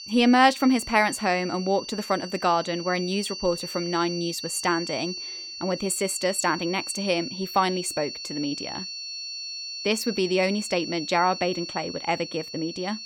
He emerged from his parents' home and walked to the front of the garden where a news reporter from Nine News was standing. And with his sister standing next to him, he finally spoke to the media. This would be the only statement Gerard Baden Clay would ever give the media.